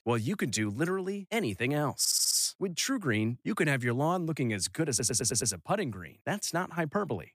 while well, you can do literally anything else. With True Green, you can have your lawn looking as good as a putting green. That's not hyperbole.